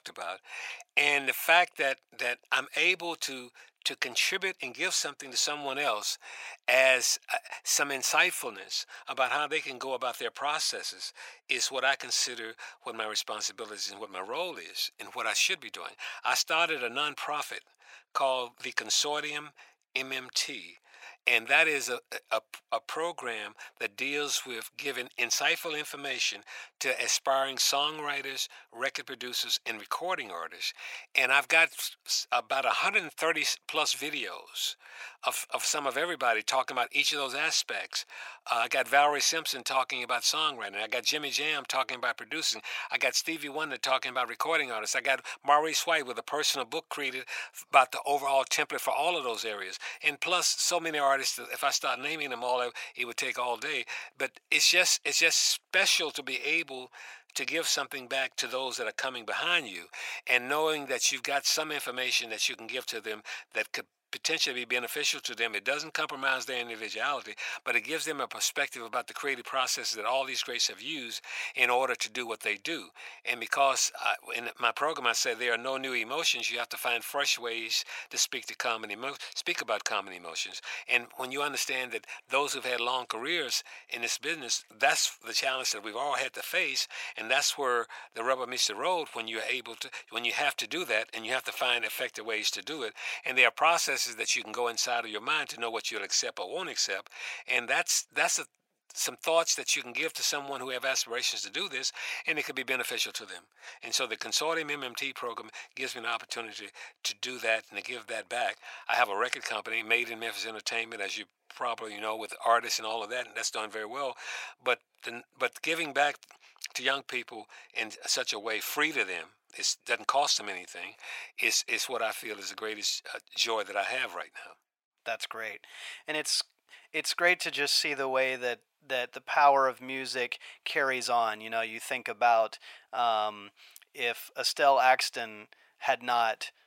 about. And the fact that that I'm able to to contribute and give something to someone else as uh, some insightfulness about how they can go about their processes is what i consider what my responsibilities and what my role is and what i should be doing i started a nonprofit called the consortium mmt and that is a, a a program that deals with giving insightful information to aspiring songwriters, record producers, and recording artists. And I've got about hundred and thirty plus videos. Of, of some of everybody talking about each of those aspects uh, i got valerie simpson talking about songwriting i got jimmy jam talking about producing i got stevie wonder talking about recording artists i got maurice white with a personal book created about the overall template for all of those areas and plus so many artists that if i start naming them all it would take all day but it's just it's just special to be able to give something back to those that are coming behind you and knowing that you've got some information that you can give to them that could Potentially be beneficial to them. It doesn't compromise their individuality, but it gives them a perspective about the creative processes that all these greats have used in order to do what they do. And because I, in my program I say there are no new emotions, you have to find fresh ways to speak to common emotions, speak about common emotions. And when you understand that those who've had long careers in this business, that's the challenge that we've all had to face. And that's where the rubber meets the road. When you're able to, when you have to do that, and you have to find effective ways to do it, and there are processed that you can go inside of your mind to know what you'll accept or won't accept. And that's that's a, some thoughts that you can give to someone who have aspirations to do this and it could be beneficial to them. And so the Consortium MMT program gives me an opportunity to, to do that and to give that back. I have a record company, Made in Memphis Entertainment, as you probably know, with artists and all of that, and that's done very well. But, the, but giving back to young people in such a way free to them it doesn't cost them anything it's, it's what I feel is the greatest joy that I have right now that's great and it's it's great to just see the way that, that the power of music carries on you know you think about um, if Estelle Axton had not